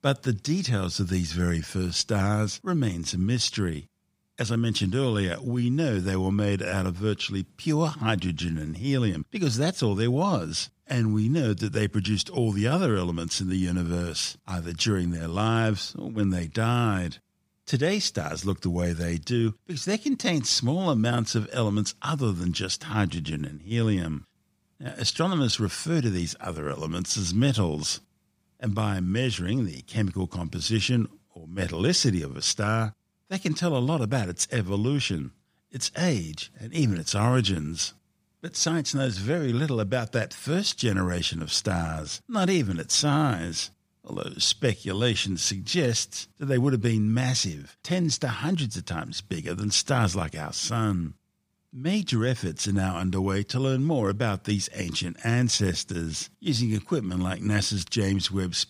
but the details of these very first stars remains a mystery as i mentioned earlier we know they were made out of virtually pure hydrogen and helium because that's all there was and we know that they produced all the other elements in the universe either during their lives or when they died today stars look the way they do because they contain small amounts of elements other than just hydrogen and helium now, astronomers refer to these other elements as metals and by measuring the chemical composition or metallicity of a star they can tell a lot about its evolution its age and even its origins but science knows very little about that first generation of stars not even its size Although speculation suggests that they would have been massive, tens to hundreds of times bigger than stars like our sun. Major efforts are now underway to learn more about these ancient ancestors using equipment like NASA's James Webb